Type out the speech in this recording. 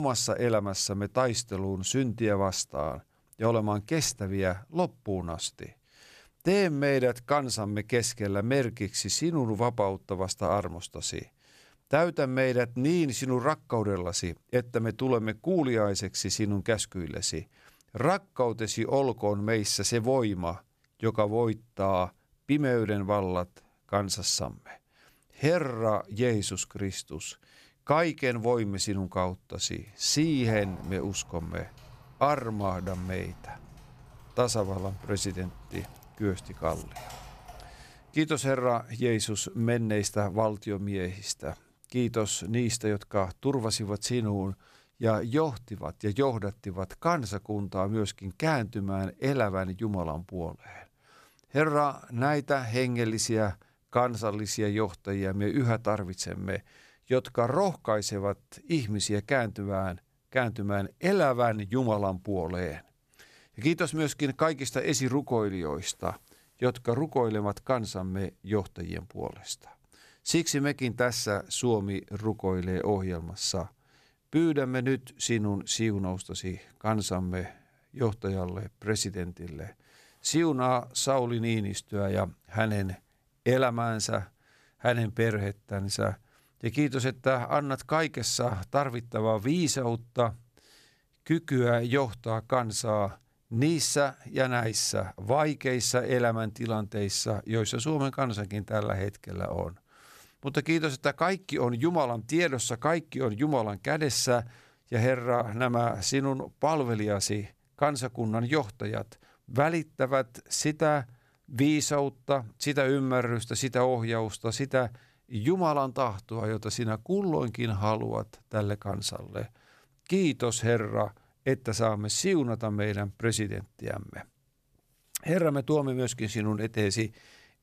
elämässämme taisteluun syntiä vastaan ja olemaan kestäviä loppuun asti. Tee meidät kansamme keskellä merkiksi sinun vapauttavasta armostasi. Täytä meidät niin sinun rakkaudellasi, että me tulemme kuuliaiseksi sinun käskyillesi. Rakkautesi olkoon meissä se voima, joka voittaa pimeyden vallat kansassamme. Herra Jeesus Kristus, kaiken voimme sinun kauttasi. Siihen me uskomme. Armaada meitä, Tasavallan presidentti. Kiitos Herra Jeesus menneistä valtiomiehistä. Kiitos niistä, jotka turvasivat sinuun ja johtivat ja johdattivat kansakuntaa myöskin kääntymään elävän Jumalan puoleen. Herra, näitä hengellisiä kansallisia johtajia me yhä tarvitsemme, jotka rohkaisevat ihmisiä kääntymään, kääntymään elävän Jumalan puoleen. Ja kiitos myöskin kaikista esirukoilijoista, jotka rukoilevat kansamme johtajien puolesta. Siksi mekin tässä Suomi rukoilee ohjelmassa. Pyydämme nyt sinun siunaustasi kansamme johtajalle, presidentille. Siunaa Sauli Niinistöä ja hänen elämäänsä, hänen perhettänsä. Ja kiitos, että annat kaikessa tarvittavaa viisautta, kykyä johtaa kansaa Niissä ja näissä vaikeissa elämäntilanteissa, joissa Suomen kansankin tällä hetkellä on. Mutta kiitos, että kaikki on Jumalan tiedossa, kaikki on Jumalan kädessä. Ja Herra, nämä sinun palvelijasi, kansakunnan johtajat välittävät sitä viisautta, sitä ymmärrystä, sitä ohjausta, sitä Jumalan tahtoa, jota sinä kulloinkin haluat tälle kansalle. Kiitos, Herra että saamme siunata meidän presidenttiämme. Herra, me tuomme myöskin sinun eteesi